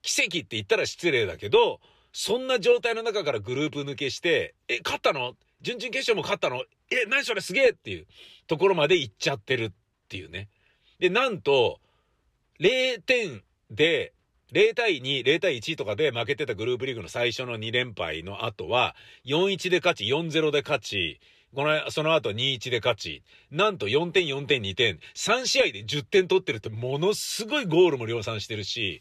奇跡って言ったら失礼だけど、そんな状態の中からグループ抜けして、え、勝ったの準々決勝も勝ったのえ、何それすげえっていうところまで行っちゃってるっていうね。で、なんと、0点で、0対2、0対1とかで負けてたグループリーグの最初の2連敗の後は、4-1で勝ち、4-0で勝ちこの、その後2-1で勝ち、なんと4点4点2点、3試合で10点取ってるってものすごいゴールも量産してるし、